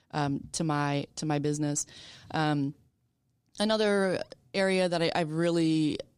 um, to my to my business um, another Area that I, I've really